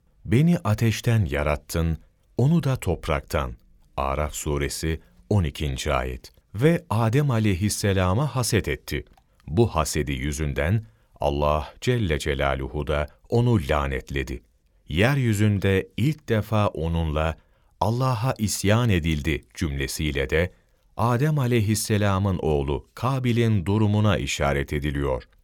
ateşten yarattın.'' Onu da topraktan. Araf Suresi 12. ayet. Ve Adem Aleyhisselama haset etti. Bu hasedi yüzünden Allah Celle Celaluhu da onu lanetledi. Yeryüzünde ilk defa onunla Allah'a isyan edildi cümlesiyle de Adem Aleyhisselam'ın oğlu Kabil'in durumuna işaret ediliyor.